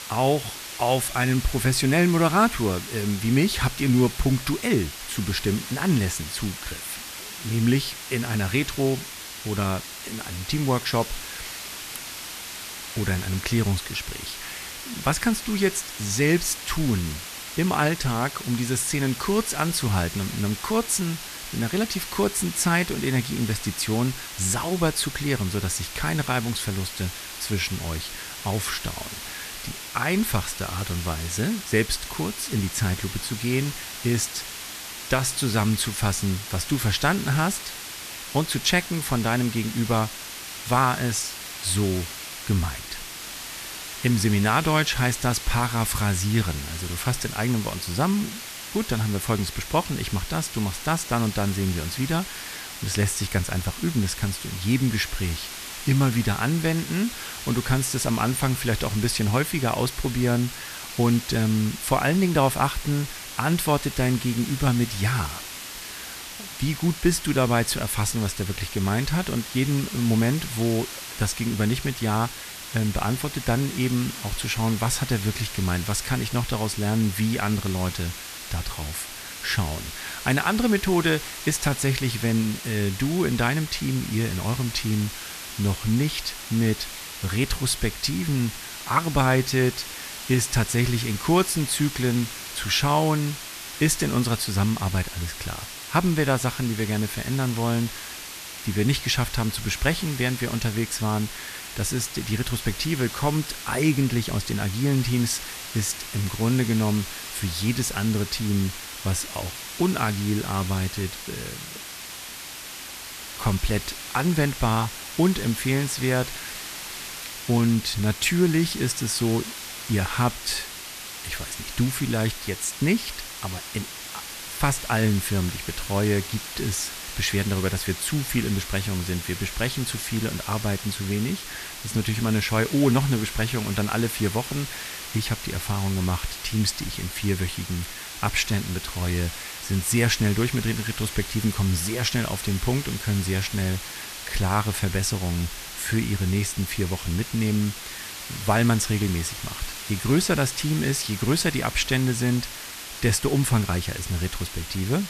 Auch auf einen professionellen Moderator wie mich habt ihr nur punktuell zu bestimmten Anlässen Zugriff, nämlich in einer Retro oder in einem Teamworkshop oder in einem Klärungsgespräch. Was kannst du jetzt selbst tun? im Alltag, um diese Szenen kurz anzuhalten, und in einem kurzen, mit einer relativ kurzen Zeit und Energieinvestition sauber zu klären, so sich keine Reibungsverluste zwischen euch aufstauen. Die einfachste Art und Weise, selbst kurz in die Zeitlupe zu gehen, ist das zusammenzufassen, was du verstanden hast und zu checken von deinem Gegenüber, war es so gemeint? Im Seminardeutsch heißt das Paraphrasieren. Also du fasst den eigenen Worten zusammen. Gut, dann haben wir Folgendes besprochen. Ich mach das, du machst das, dann und dann sehen wir uns wieder. Und es lässt sich ganz einfach üben. Das kannst du in jedem Gespräch immer wieder anwenden. Und du kannst es am Anfang vielleicht auch ein bisschen häufiger ausprobieren. Und ähm, vor allen Dingen darauf achten, antwortet dein Gegenüber mit Ja. Wie gut bist du dabei zu erfassen, was der wirklich gemeint hat? Und jeden Moment, wo das Gegenüber nicht mit Ja beantwortet, dann eben auch zu schauen, was hat er wirklich gemeint? Was kann ich noch daraus lernen, wie andere Leute da drauf schauen? Eine andere Methode ist tatsächlich, wenn äh, du in deinem Team, ihr in eurem Team noch nicht mit Retrospektiven arbeitet, ist tatsächlich in kurzen Zyklen zu schauen, ist in unserer Zusammenarbeit alles klar? Haben wir da Sachen, die wir gerne verändern wollen? Die wir nicht geschafft haben zu besprechen, während wir unterwegs waren. Das ist, die Retrospektive kommt eigentlich aus den agilen Teams, ist im Grunde genommen für jedes andere Team, was auch unagil arbeitet, komplett anwendbar und empfehlenswert. Und natürlich ist es so, ihr habt, ich weiß nicht, du vielleicht jetzt nicht, aber in Fast allen Firmen, die ich betreue, gibt es Beschwerden darüber, dass wir zu viel in Besprechungen sind. Wir besprechen zu viele und arbeiten zu wenig. Das ist natürlich immer eine Scheu, oh, noch eine Besprechung und dann alle vier Wochen. Ich habe die Erfahrung gemacht, Teams, die ich in vierwöchigen Abständen betreue, sind sehr schnell durch mit den Retrospektiven, kommen sehr schnell auf den Punkt und können sehr schnell klare Verbesserungen für ihre nächsten vier Wochen mitnehmen, weil man es regelmäßig macht. Je größer das Team ist, je größer die Abstände sind, desto umfangreicher ist eine Retrospektive.